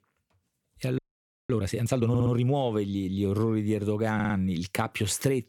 E allora se Ansaldo non rimuove gli, gli orrori di Erdogan, il cappio